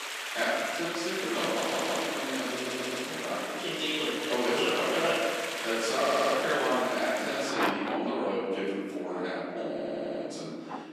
at Tennessee, or no? I think I may have this one backwards. In Neyland. Oh, is Knox it okay? At yeah. South Carolina at Tennessee on the road, given four and a half points, and